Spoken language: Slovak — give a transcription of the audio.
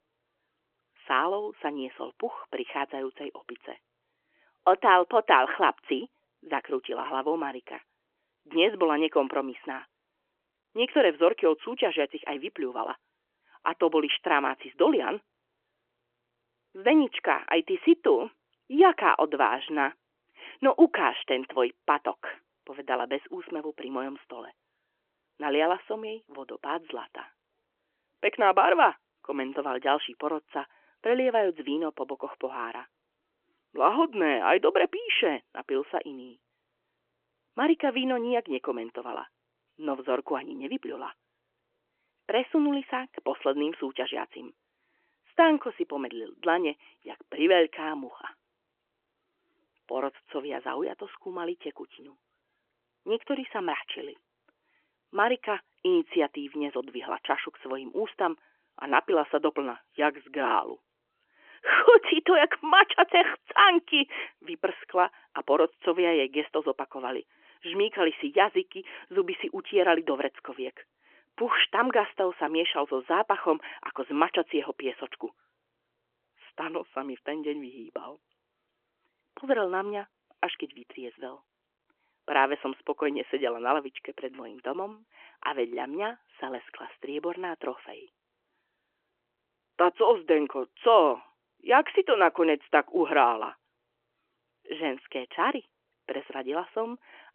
Sálov sa niesol puch prichádzajúcej opice. Otál potál, chlapci, zakrútila hlavou Marika. Dnes bola nekompromisná. Niektoré vzorky od súťažiacich aj vyplúvala. A to boli štramáci z Dolian? Zdenička, aj ty si tu? Jaká odvážna. No ukáž ten tvoj patok povedala bez úsmevu pri mojom stole. Naliala som jej vodopád zlata. Pekná barva, komentoval ďalší porodca, prelievajúc víno po bokoch pohára. Blahodné, aj dobre píše, napil sa iný. Marika víno nijak nekomentovala, no vzorku ani nevyplula. Presunuli sa k posledným súťažiacim. Stánko si pomedlil dlane, jak priveľká mucha. Porodcovia zaujato skúmali tekutinu. Niektorí sa mračili. Marika iniciatívne zodvihla čašu k svojim ústam a napila sa doplna, jak z grálu. Chodí to, jak mačace chcanky, vyprskla a porodcovia jej gesto zopakovali. Žmíkali si jazyky, zuby si utierali do vreckoviek. Puch štamgastov sa miešal so zápachom, ako z mačacieho piesočku. Stano sa mi v ten deň vyhýbal. Pozrel na mňa, až keď vytriezvel. Práve som spokojne sedela na lavičke pred môjim domom a vedľa mňa sa leskla strieborná trofej. Ta co, Zdenko, co? Jak si to nakoniec tak uhrála? Ženské čary, prezradila som